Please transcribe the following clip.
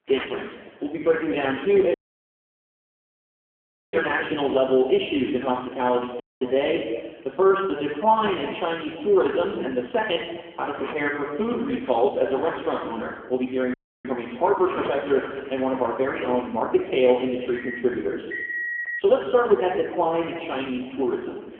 different. We'll be breaking down two international level issues in hospitality today. The first, the decline in Chinese tourism. And the second, how to prepare for food recalls as a restaurant owner. We'll be hearing from a Harvard professor and one of our very own market scale industry contributors. So let's start with that decline in Chinese tourism.